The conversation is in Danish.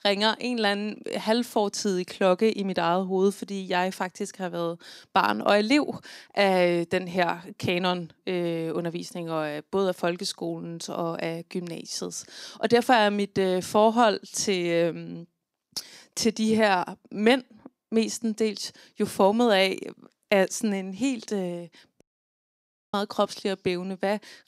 ringer en eller anden halvfortidig klokke i mit eget hoved, fordi jeg faktisk har været barn og elev af den her kanonundervisning, øh, både af folkeskolens og af gymnasiet. Og derfor er mit øh, forhold til, øh, til de her mænd mestendels, jo formet af er sådan en helt øh, basal meget kropslig og bævne. Hvad